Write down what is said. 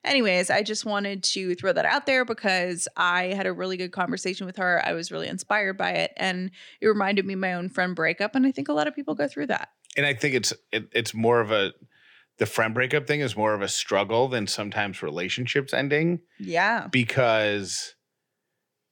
anyways i just wanted to throw that out there because i had a really good conversation with her i was really inspired by it and it reminded me of my own friend breakup and i think a lot of people go through that and i think it's it, it's more of a the friend breakup thing is more of a struggle than sometimes relationships ending yeah because